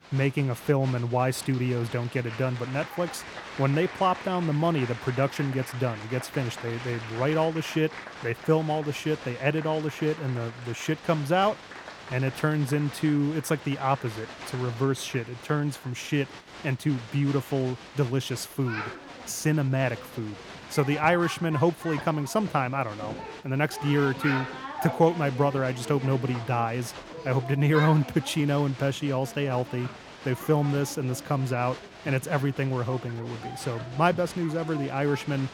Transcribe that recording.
making a film and why studios don't get it done, but Netflix when they plop down the money, the production gets done. It gets finished. They they write all the shit, they film all the shit, they edit all the shit and the the shit comes out and it turns into it's like the opposite. It's a reverse shit. It turns from shit and two beautiful, delicious food, cinematic food. So, The Irishman hopefully coming sometime, I don't know, in the next year or two. To quote my brother, I just hope nobody dies. I hope De Niro and Pacino and Pesci all stay healthy. They film this and this comes out and it's everything we're hoping it would be. So, my best news ever The Irishman